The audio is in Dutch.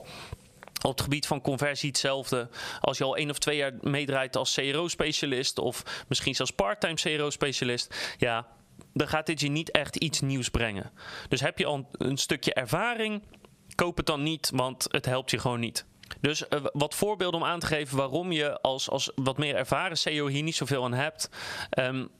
Op het gebied van conversie hetzelfde. Als je al één of twee jaar meedraait als CRO-specialist. Of misschien zelfs part-time CRO-specialist. Ja, dan gaat dit je niet echt iets nieuws brengen. Dus heb je al een, een stukje ervaring, koop het dan niet, want het helpt je gewoon niet. Dus uh, wat voorbeelden om aan te geven waarom je als, als wat meer ervaren. CEO hier niet zoveel aan hebt. Um,